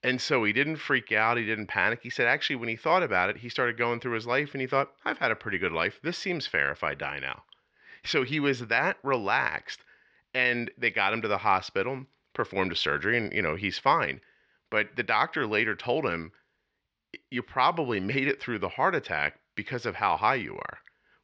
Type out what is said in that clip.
and so he didn't freak out, he didn't panic. He said, actually, when he thought about it, he started going through his life, and he thought, I've had a pretty good life. This seems fair. If I die now, so he was that relaxed, and they got him to the hospital, performed a surgery, and you know he's fine. But the doctor later told him. You probably made it through the heart attack because of how high you are,